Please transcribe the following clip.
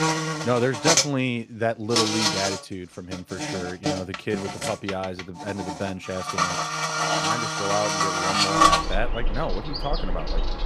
No, there's definitely that little league attitude from him for sure. You know, the kid with the puppy eyes at the end of the bench asking, like, can I just go out and get one more at bat? Like, no, what are you talking about? Like,